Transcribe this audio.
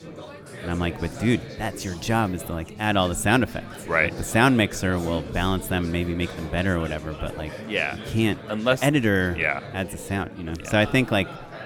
And I'm like, but, dude, that's your job is to, like, add all the sound effects. Right. Like, the sound mixer will balance them and maybe make them better or whatever. But, like, yeah. you can't. Unless... Editor yeah. adds the sound, you know. Yeah. So, I think, like